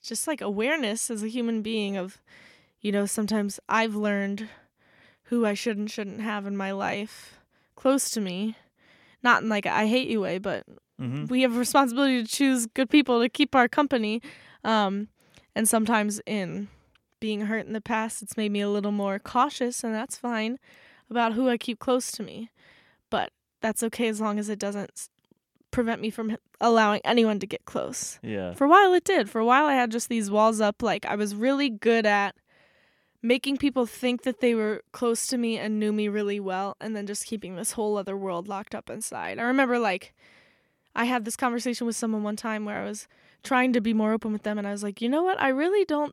just, like, awareness as a human being of, you know, sometimes I've learned who I should and shouldn't have in my life close to me. Not in like a I hate you way, but mm-hmm. we have a responsibility to choose good people to keep our company. Um, and sometimes, in being hurt in the past, it's made me a little more cautious, and that's fine about who I keep close to me. But that's okay as long as it doesn't prevent me from allowing anyone to get close. Yeah. For a while, it did. For a while, I had just these walls up, like I was really good at making people think that they were close to me and knew me really well and then just keeping this whole other world locked up inside. I remember like I had this conversation with someone one time where I was trying to be more open with them and I was like, "You know what? I really